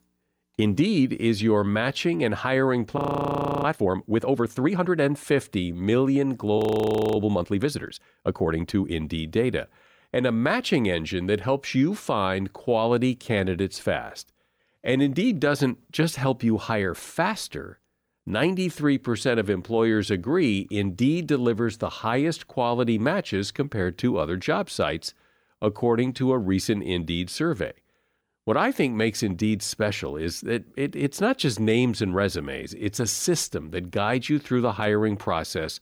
Indeed is your matching and hiring platform with over 350 million global monthly visitors, according to Indeed data, and a matching engine that helps you find quality candidates fast. And Indeed doesn't just help you hire faster. 93% of employers agree Indeed delivers the highest quality matches compared to other job sites, according to a recent Indeed survey. What I think makes Indeed special is that it, it, it's not just names and resumes, it's a system that guides you through the hiring process